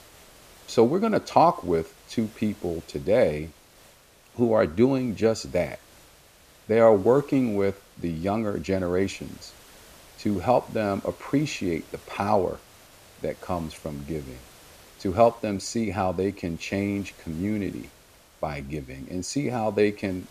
So, we're going to talk with two people today who are doing just that. They are working with the younger generations to help them appreciate the power that comes from giving, to help them see how they can change community by giving, and see how they can